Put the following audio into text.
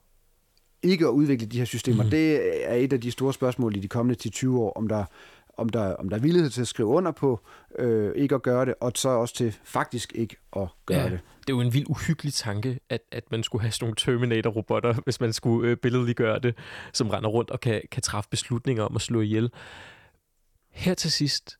ikke at udvikle de her systemer. Mm. Det er et af de store spørgsmål i de kommende 10-20 år, om der, om, der, om der er villighed til at skrive under på, øh, ikke at gøre det, og så også til faktisk ikke at gøre ja. det. Det er jo en vild uhyggelig tanke, at, at man skulle have sådan nogle Terminator-robotter, hvis man skulle øh, gøre det, som render rundt og kan, kan træffe beslutninger om at slå ihjel. Her til sidst,